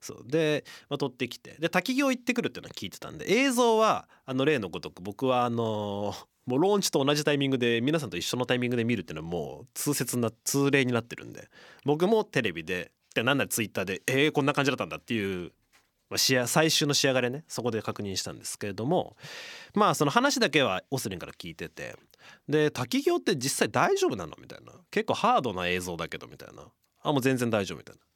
そうで、まあ、撮ってきて滝行行ってくるっていうのは聞いてたんで映像はあの例のごとく僕はあのー。もうローンチと同じタイミングで皆さんと一緒のタイミングで見るっていうのはもう通,説な通例になってるんで僕もテレビで何な,なら t w i t t e でえー、こんな感じだったんだっていう、まあ、最終の仕上がりねそこで確認したんですけれどもまあその話だけはオスリンから聞いててで「滝行って実際大丈夫なの?」みたいな「結構ハードな映像だけど」みたいな「ああもう全然大丈夫」みたいな